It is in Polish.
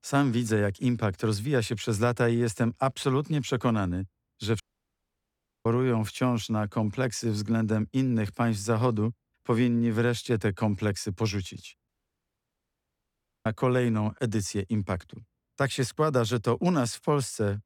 Sam widzę, jak impact rozwija się przez lata i jestem absolutnie przekonany, że wszyscy, chorują wciąż na kompleksy względem innych państw Zachodu, powinni wreszcie te kompleksy porzucić. na kolejną edycję Impaktu. Tak się składa, że to u nas w Polsce,